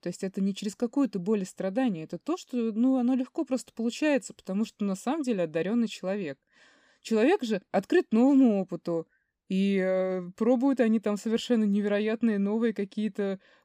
То есть это не через какую-то боль и страдание, это то, что, ну, оно легко просто получается, потому что на самом деле одаренный человек, человек же открыт новому опыту. И э, пробуют они там совершенно невероятные новые какие-то